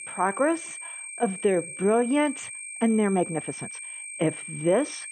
progress of their brilliance and their magnificence. If this